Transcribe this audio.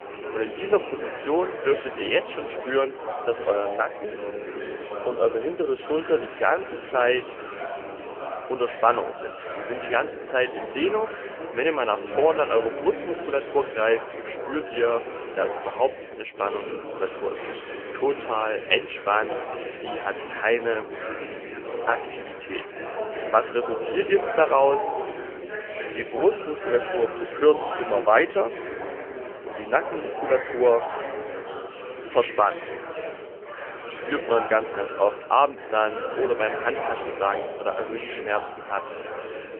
und in dieser Position dürftet ihr jetzt schon spüren, dass euer Nacken und eure hintere Schulter die ganze Zeit unter Spannung sind. Die sind die ganze Zeit in Dehnung und wenn ihr mal nach vorne an eure Brustmuskulatur greift, spürt ihr, da ist überhaupt keine Spannung, die Muskulatur ist Total entspannt, die hat keine Aktivität. Was resultiert jetzt daraus? Die Brustmuskulatur verkürzt immer weiter und die Nackenmuskulatur verspannt. Spürt man ganz, ganz oft abends dann oder beim Handtaschentragen, dass man da erhöhte Schmerzen hat.